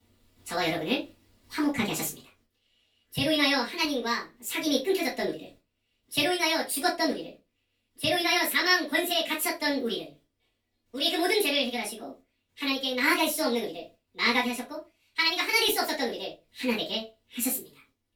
저와 여러분을 화목하게 하셨습니다. 죄로 인하여 하나님과 사귐이 끊겨졌던 우리를, 죄로 인하여 죽었던 우리를, 죄로 인하여 사망 권세에 갇혔던 우리를, 우리의 그 모든 죄를 해결하시고, 하나님께 나아갈 수 없는 우리를 나아가게 하셨고, 하나님과 하나 될수 없었던 우리를 하나 되게 하셨습니다.